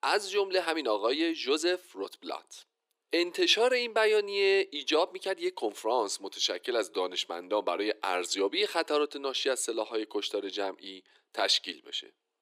از جمله همین آقای جوزف روتبلات انتشار این بیانیه ایجاب میکرد یک کنفرانس متشکل از دانشمندان برای ارزیابی خطرات ناشی از سلاحهای کشتار جمعی تشکیل بشه